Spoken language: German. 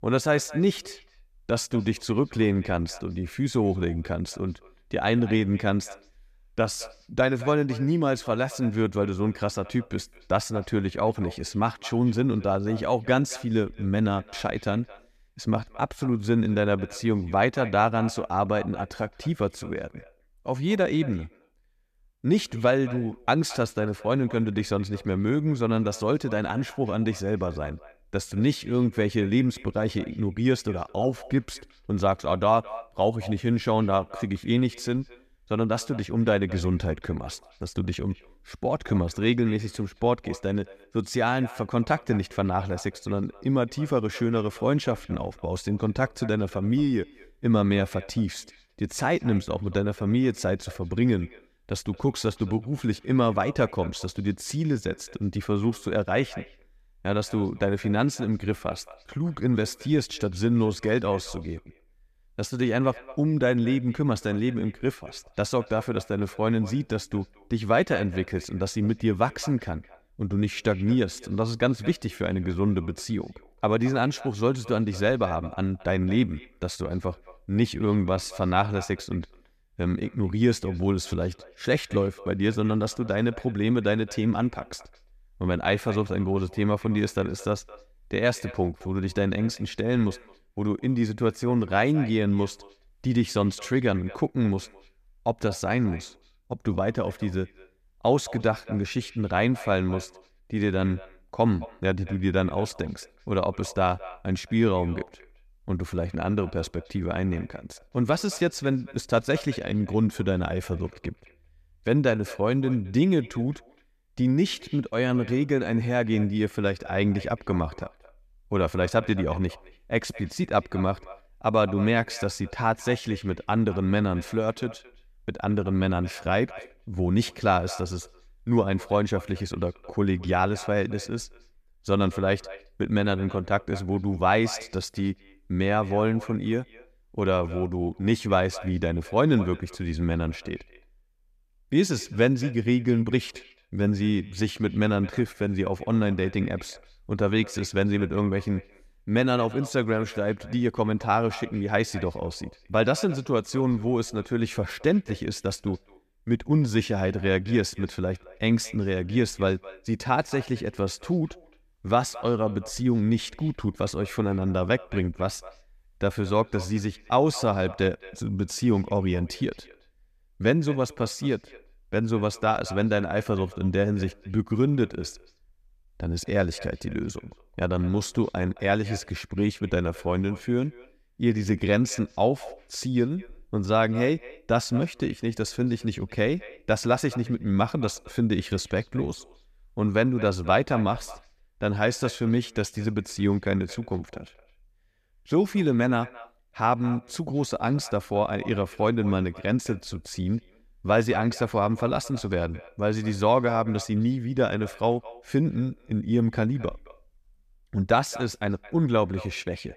Und das heißt nicht, dass du dich zurücklehnen kannst und die Füße hochlegen kannst und dir einreden kannst, dass deine Freundin dich niemals verlassen wird, weil du so ein krasser Typ bist, das natürlich auch nicht. Es macht schon Sinn, und da sehe ich auch ganz viele Männer scheitern, es macht absolut Sinn in deiner Beziehung weiter daran zu arbeiten, attraktiver zu werden. Auf jeder Ebene. Nicht, weil du Angst hast, deine Freundin könnte dich sonst nicht mehr mögen, sondern das sollte dein Anspruch an dich selber sein dass du nicht irgendwelche Lebensbereiche ignorierst oder aufgibst und sagst, ah, da brauche ich nicht hinschauen, da kriege ich eh nichts hin, sondern dass du dich um deine Gesundheit kümmerst, dass du dich um Sport kümmerst, regelmäßig zum Sport gehst, deine sozialen Kontakte nicht vernachlässigst, sondern immer tiefere, schönere Freundschaften aufbaust, den Kontakt zu deiner Familie immer mehr vertiefst, dir Zeit nimmst, auch mit deiner Familie Zeit zu verbringen, dass du guckst, dass du beruflich immer weiterkommst, dass du dir Ziele setzt und die versuchst zu erreichen. Ja, dass du deine Finanzen im Griff hast, klug investierst, statt sinnlos Geld auszugeben. Dass du dich einfach um dein Leben kümmerst, dein Leben im Griff hast. Das sorgt dafür, dass deine Freundin sieht, dass du dich weiterentwickelst und dass sie mit dir wachsen kann und du nicht stagnierst. Und das ist ganz wichtig für eine gesunde Beziehung. Aber diesen Anspruch solltest du an dich selber haben, an dein Leben. Dass du einfach nicht irgendwas vernachlässigst und ähm, ignorierst, obwohl es vielleicht schlecht läuft bei dir, sondern dass du deine Probleme, deine Themen anpackst. Und wenn Eifersucht ein großes Thema von dir ist, dann ist das der erste Punkt, wo du dich deinen Ängsten stellen musst, wo du in die Situation reingehen musst, die dich sonst triggern und gucken musst, ob das sein muss, ob du weiter auf diese ausgedachten Geschichten reinfallen musst, die dir dann kommen, ja, die du dir dann ausdenkst, oder ob es da einen Spielraum gibt und du vielleicht eine andere Perspektive einnehmen kannst. Und was ist jetzt, wenn es tatsächlich einen Grund für deine Eifersucht gibt? Wenn deine Freundin Dinge tut, die nicht mit euren Regeln einhergehen, die ihr vielleicht eigentlich abgemacht habt. Oder vielleicht habt ihr die auch nicht explizit abgemacht, aber du merkst, dass sie tatsächlich mit anderen Männern flirtet, mit anderen Männern schreibt, wo nicht klar ist, dass es nur ein freundschaftliches oder kollegiales Verhältnis ist, sondern vielleicht mit Männern in Kontakt ist, wo du weißt, dass die mehr wollen von ihr, oder wo du nicht weißt, wie deine Freundin wirklich zu diesen Männern steht. Wie ist es, wenn sie Regeln bricht? Wenn sie sich mit Männern trifft, wenn sie auf Online-Dating-Apps unterwegs ist, wenn sie mit irgendwelchen Männern auf Instagram schreibt, die ihr Kommentare schicken, wie heiß sie doch aussieht, weil das sind Situationen, wo es natürlich verständlich ist, dass du mit Unsicherheit reagierst, mit vielleicht Ängsten reagierst, weil sie tatsächlich etwas tut, was eurer Beziehung nicht gut tut, was euch voneinander wegbringt, was dafür sorgt, dass sie sich außerhalb der Beziehung orientiert. Wenn sowas passiert, wenn sowas da ist, wenn deine Eifersucht in der Hinsicht begründet ist, dann ist Ehrlichkeit die Lösung. Ja, dann musst du ein ehrliches Gespräch mit deiner Freundin führen, ihr diese Grenzen aufziehen und sagen, hey, das möchte ich nicht, das finde ich nicht okay, das lasse ich nicht mit mir machen, das finde ich respektlos. Und wenn du das weitermachst, dann heißt das für mich, dass diese Beziehung keine Zukunft hat. So viele Männer haben zu große Angst davor, an ihrer Freundin mal eine Grenze zu ziehen weil sie Angst davor haben, verlassen zu werden, weil sie die Sorge haben, dass sie nie wieder eine Frau finden in ihrem Kaliber. Und das ist eine unglaubliche Schwäche.